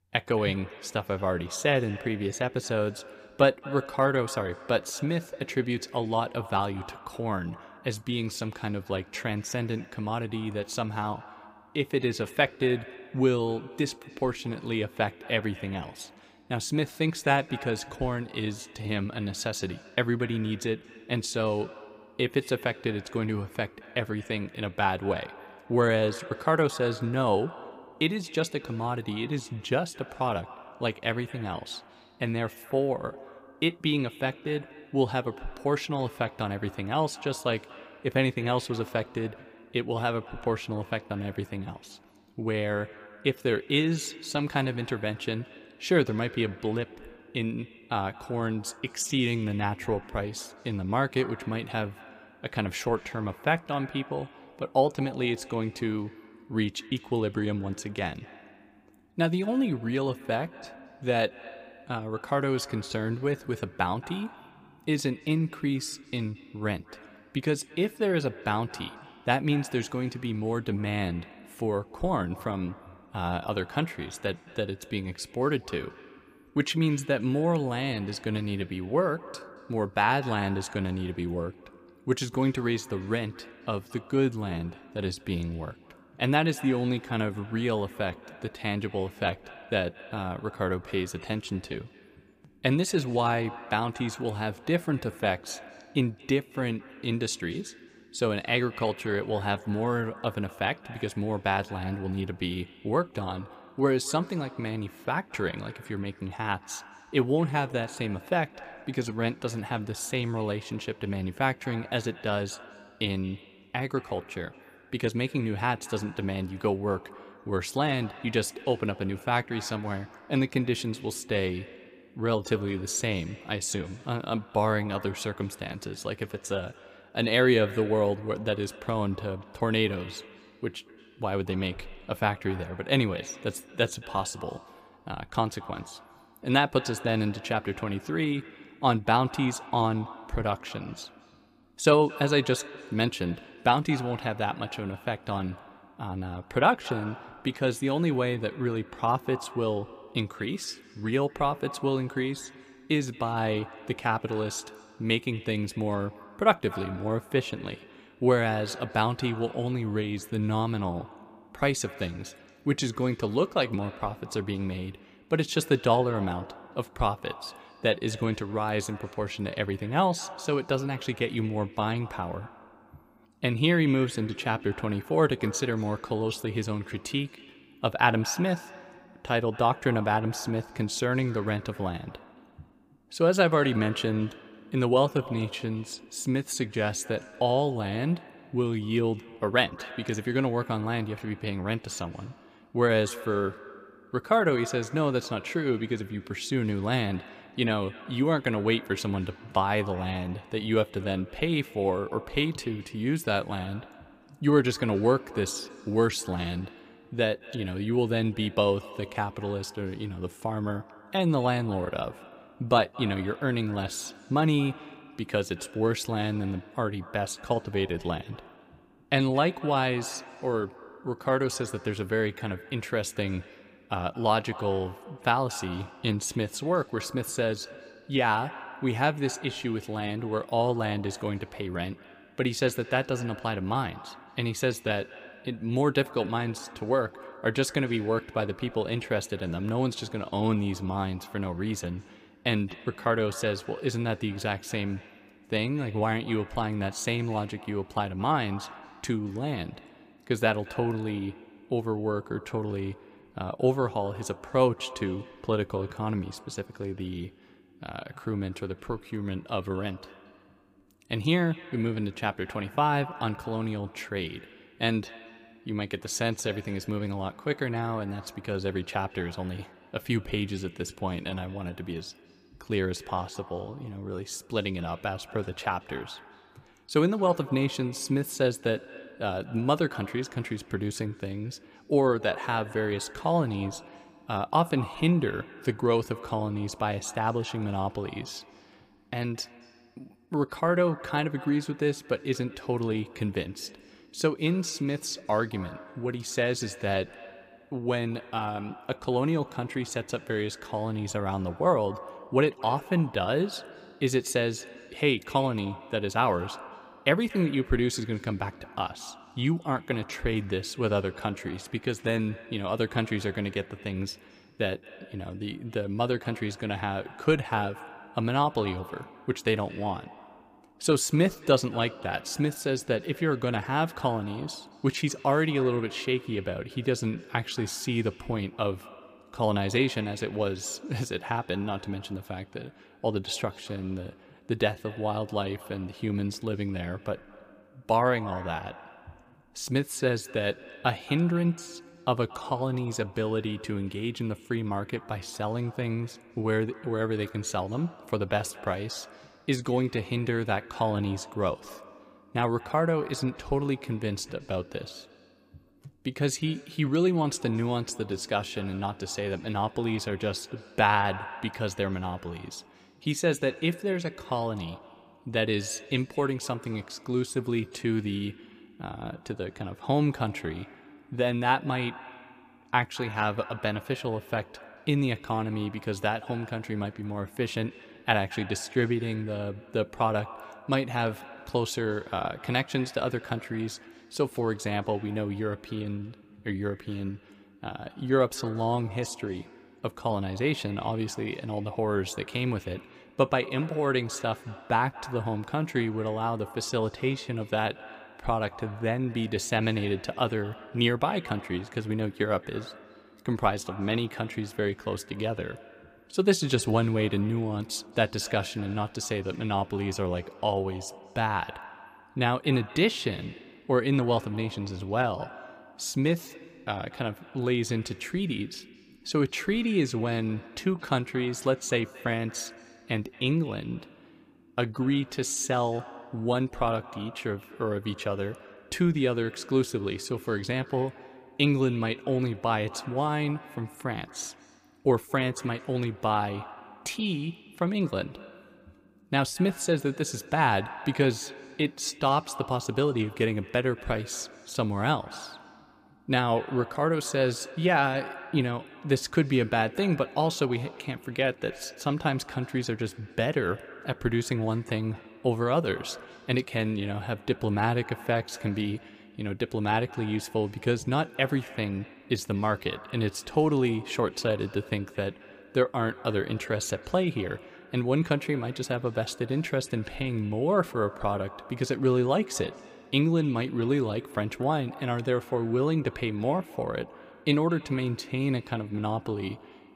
Echoing stuff I've already said in previous episodes, but Ricardo, sorry, but Smith attributes a lot of value to corn as being some kind of like transcendent commodity that somehow, if it is affected, will disproportionately affect everything else. Now, Smith thinks that because corn is to him a necessity. Everybody needs it. And so, if it's affected, it's going to affect everything in a bad way. Whereas Ricardo says, no. It is just a commodity. It is just a product like everything else. And therefore, it being affected will have a proportional effect on everything else, just like if anything else was affected, it will have a proportional effect on everything else. Where if there is some kind of intervention, sure, there might be a blip in uh, corns exceeding the natural price in the market, which might have a kind of short term effect on people, but ultimately it's going to. Reach equilibrium once again. Now, the only real effect that uh, Ricardo is concerned with with a bounty is an increase in rent. Because if there is a bounty, that means there's going to be more demand for corn from uh, other countries that that it's being exported to, which means that more land is going to need to be worked, more bad land is going to need to be worked, which is going to raise the rent of the good land that is being worked. And that is the only kind of real effect, the tangible effect that uh, Ricardo pays attention to. And this is why bounties will have different effects in different industries. So, in agriculture, it will have more of an effect because more bad land will need to be worked on. Whereas something like manufacturing, like if you're making hats, it won't have that same effect because rent doesn't have the same relationship to manufacturing as it does in agriculture. Because making new hats doesn't demand you go work worse land. You just open up a new factory somewhere, and the conditions will stay relatively the same. I assume, uh, barring other circumstances, like if it's a an area of the world where, that is prone to tornadoes, which why would they make a factory there? But anyways, that's that's a possible uh, consequence, and that puts us then into chapter 23 on bounties on productions. So as I just mentioned. Bounties won't have that much of an effect on, on uh, production because the only way that really profits will increase, real profits will increase, is by the capitalist making things more productively, more efficiently. Whereas a bounty will only raise the nominal price of things, which is going to look like more profits are being made, but it's just the dollar amount of profits that is going to rise in proportion to everything else, so it doesn't actually get you more buying power. And here he moves into chapter 24 to consider more closely his own critique of Adam Smith, titled Doctrine of Adam Smith Concerning the Rent of Land. So, as I've already mentioned, in The Wealth of Nations, Smith suggests that all land will yield a rent, because if you're going to work on land, you have to be paying rent to someone. Whereas for Ricardo, he says, no, that's not true because if you pursue new land, you know, you aren't going to wait for someone to buy the land that you have to then pay for or pay to to use that land. You are just going to work this worse land that, you know, you will then be both the capitalist or, you know, the farmer and the landlord of. But, you know, you're earning less money because it's worse land than the already best cultivated land. And likewise, or Ricardo says that there's a very kind of interesting. Uh, logical fallacy in Smith's work, where Smith says, Yeah, we have this issue with land where all land is going to pay rent, but he says that that doesn't apply to mines. And he says that it, more difficult mines to work are just going to be worked by the people interested in them. No one's just going to own these mines for no reason. And Ricardo says, Well, isn't that the exact same thing? Like, why aren't you applying that same logic you apply to mines to land? Because that'll totally overwork or totally. Uh, overhaul his approach to political economy specifically the uh, accruement or the procurement of rent. And here we move into chapter 25 on colonial trade. And you might get the sense everything is moving a lot quicker now and that's because every chapter is only a few pages at this point and I want it to be as clear as possible, you know, really splitting it up as per the chapters. So in the wealth of nations Smith says that uh, mother countries, countries producing things, or that have various colonies uh, often hinder the growth of colonies by establishing monopolies. And Ricardo kind of agrees with this, but isn't totally convinced. So, in Smith's argument, what he says is that when um, a colonial country sets up various colonies around the world, what it often does is it says, hey, colony that is ours everything that you produce is going to come back to us. You aren't going to trade this with other countries because then, you know, other countries are going to get the things that, you know, the, the mother country is going to have could have a monopoly over, which they don't want. So Smith doesn't like that. Smith says that if you're going to have colonies, which he's already a little bit shaky about, he doesn't actually see the point of colonization as it was as it happened, not to mention the fact that all the destruction, the the death of wildlife and humans living there, but barring all that, Smith says that a hindrance of a colony's ability to engage in the free market by selling things where, wherever they can sell them for the best price is going to hinder that colony's growth. Now, Ricardo isn't totally convinced about this because he, he really wants to nuance the discussion and not to say that monopolies are just bad because they're monopolies. He says that if there's a colony that is importing something exclusively to the, uh, to the kind of home country, then that might actually have a beneficial effect in the economy, because that home country might be more efficient at actually distributing the, the product, might have closer uh, connections to other countries. So for example, we know European or European uh, Europe's a long history. Of colonization, obviously, and all the horrors that came with it. But by importing stuff back to the home country would allow the facilitation of that product to then be disseminated to other nearby countries, because we know Europe is comprised of many countries very close together. So, this is just one way to nuance that discussion and not to say that monopolies are like always bad. Now, in addition, or in The Wealth of Nations as well, Smith uh, kind of lays into treaties. So, a treaty is when two countries, let's say France and England, agree to sell one product each of, or of each other to the other exclusively. So, for example, England might only buy its wine from France, or France might only buy tea from England. Now, Smith says that this is bad because it stops the possibility of getting a better price somewhere else. Now, Ricardo says, yeah. You know, this could be a bad thing, but also we can't forget that sometimes countries are just better at producing one thing over others. And it can, you know, have diplomatic effects, can be, you know, diplomatically useful because not everything is the market. And it's totally short sighted to think that there aren't other interests at play here. And one country might just have a vested interest in paying more for a product because it really likes it. England might really like French wine and are therefore willing to pay more for it. In order to maintain a kind of monopoly